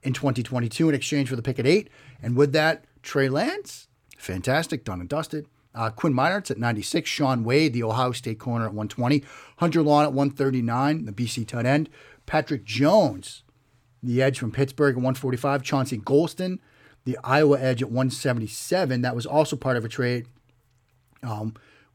In 2022, in exchange for the pick at eight, and with that, Trey Lance fantastic, done and dusted. Uh, Quinn Minerts at 96, Sean Wade, the Ohio State corner at 120, Hunter Lawn at 139, the BC Ton end, Patrick Jones, the edge from Pittsburgh at 145, Chauncey Golston, the Iowa edge at 177, that was also part of a trade. Um,